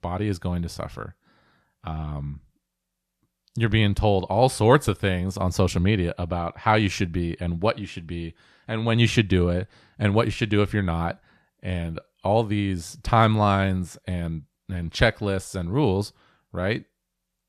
body is going to suffer um you're being told all sorts of things on social media about how you should be and what you should be and when you should do it and what you should do if you're not and all these timelines and and checklists and rules, right?